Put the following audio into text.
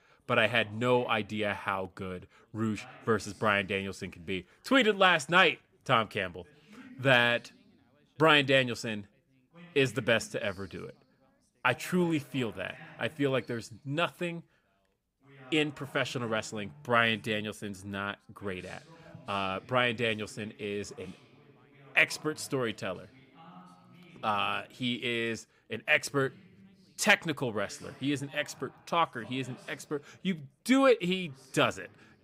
but I had no idea how good Roosh versus Brian Danielson could be. Tweeted last night, Tom Campbell, that. Brian Danielson is the best to ever do it. I truly feel that. I feel like there's nothing in professional wrestling Brian Danielson's not great at. Uh, Brian Danielson is an expert storyteller. Uh, he is an expert technical wrestler. He is an expert talker. He is an expert. You do it, he does it.